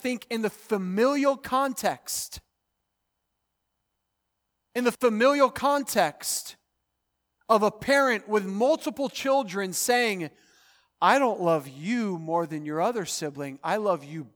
in the familial context in the familial context of a parent with multiple children saying I don't love you more than your other sibling. I love you